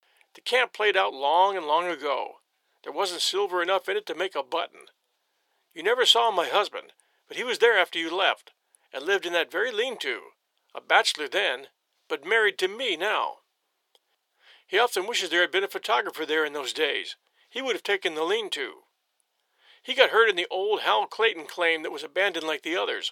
The camp played out long and long ago. There wasn't silver enough in it to make a button. You never saw my husband, but he was there after you left, and lived in that very lean to, a bachelor then, but married to me now. He often wishes there had been a photographer there in those days, he would have taken the lean to he got hurt in the old hal clayton claim that was abandoned like the others